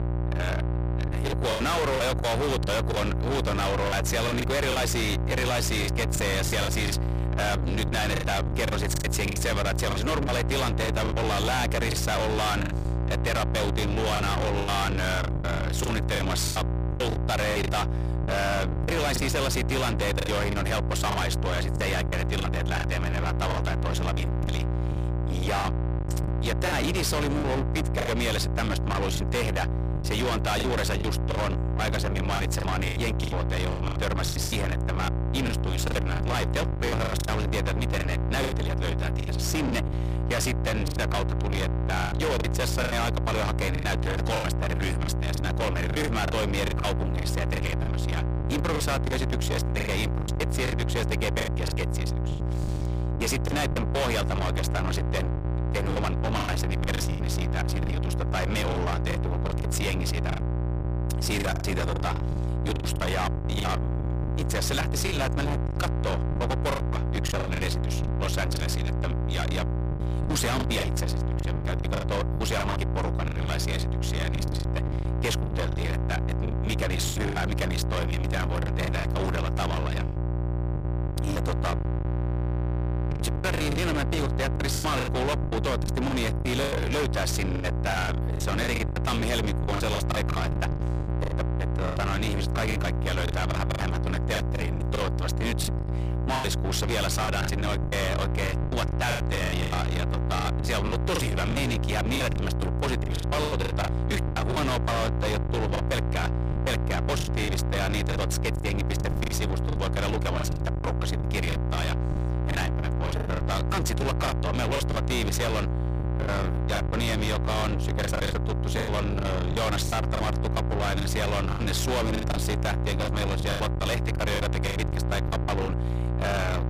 Öö, joku on naurua, joku on huuto, joku on huutonauroa. Että siellä on niin erilaisia, erilaisia, sketsejä ja siellä siis äh, nyt näin, että kerron siitä sen verran, että siellä on siis normaaleja tilanteita, ollaan lääkärissä, ollaan terapeutin luona, ollaan äh, äh, suunnittelemassa polttareita, äh, erilaisia sellaisia tilanteita, joihin on helppo samaistua ja sitten sen jälkeen ne tilanteet lähtee menevään tavalla tai toisella vinkkeliin. Ja, ja tämä idis oli mulla ollut pitkään jo mielessä, että tämmöistä mä haluaisin tehdä. Se juontaa juurensa just tuohon aikaisemmin mainitsemaani Jenkkivuoteen, jolloin mä törmäsin siihen, että mä innostuin Saturday Night Live-telkkariohjelmasta ja halusin tietää, että miten ne näyttelijät löytää tiensä sinne. Ja sitten sitä kautta tuli, että joo, että itse asiassa ne aika paljon hakee niitä näyttelijöitä kolmesta eri ryhmästä. Ja sitten nämä kolme eri ryhmää toimii eri kaupungeissa ja tekee tämmöisiä improvisaatioesityksiä, ja sitten tekee impro-sketsiesityksiä ja sitten tekee pelkkiä sketsiesityksiä. Ja sitten näiden pohjalta mä oikeastaan olen sitten tehnyt omanlaiseni versioni siitä, siitä jutusta, tai me ollaan tehty koko sketsiengi siitä, siitä, siitä tota jutusta. Ja, ja itse asiassa se lähti sillä, että me lähdettiin katsoa koko porukka yksi sellainen esitys Los Angelesiin, ja, ja useampia itse esityksiä. Me käytiin katsoa useammankin porukan erilaisia esityksiä, ja niistä sitten keskusteltiin, että, että mikä niissä on hyvää, mikä niissä toimii, mitä me voidaan tehdä ehkä uudella tavalla. Ja, ja tota nyt se pyörii Linnanmäen Piikok-teatterissa maaliskuun loppuun. Toivottavasti moni ehtii löytää sinne, että se on etenkin tämä tammi-helmikuu on sellaista aikaa, että, että, että tota noin ihmiset kaiken kaikkiaan löytää vähän vähemmän tuonne teatteriin. Niin toivottavasti nyt sitten maaliskuussa vielä saadaan sinne oikein, tuvat täyteen ja, ja tota, siellä on ollut tosi hyvä meininki ja mielettömästi tullut positiivista palautetta. Yhtään huonoa palautetta ei ole tullut, vaan pelkkää, pelkkää positiivista ja niitä tuot sketsiengi.fi-sivustot voi käydä lukemassa, mitä porukka siitä kirjoittaa ja, ja näin päin pois. Että tota, kansi tulla katsoa. Meillä on loistava tiimi. Siellä on Jarkko Niemi, joka on sykesarjasta tuttu, siellä on Joonas Saarta, Marttu Kapulainen, siellä on Hannes Suominen tanssii tähtien kanssa, meillä on siellä Lotta Lehtikari, joka tekee pitkästä aikaa paluun